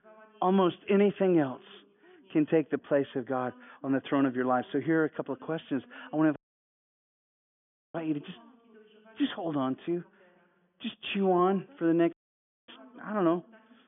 almost anything else can take the place of God on the throne of your life. So here are a couple of questions I want to invite you to just, just hold on to, just chew on for the next, I don't know,